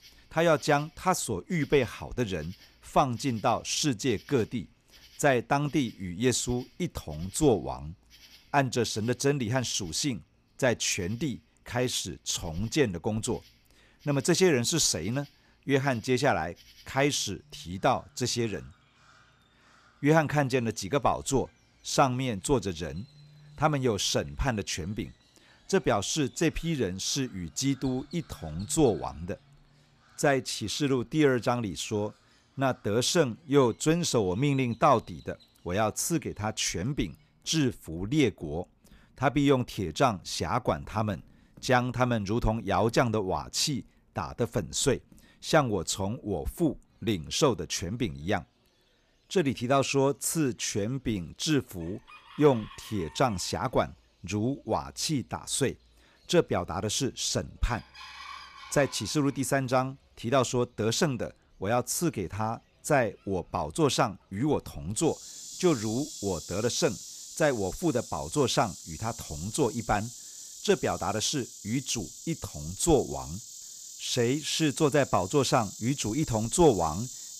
，他要将他所预备好的人放进到世界各地，在当地与耶稣一同作王，按着神的真理和属性。在全地开始重建的工作。那么这些人是谁呢？约翰接下来开始提到这些人。约翰看见了几个宝座，上面坐着人，他们有审判的权柄。这表示这批人是与基督一同作王的。在启示录第二章里说：“那得胜又遵守我命令到底的，我要赐给他权柄，制服列国。”他必用铁杖辖管他们，将他们如同窑匠的瓦器打得粉碎，像我从我父领受的权柄一样。这里提到说赐权柄制服，用铁杖辖管，如瓦器打碎，这表达的是审判。在启示录第三章提到说得胜的，我要赐给他在我宝座上与我同坐，就如我得了胜。在我父的宝座上与他同坐一般，这表达的是与主一同作王。谁是坐在宝座上与主一同作王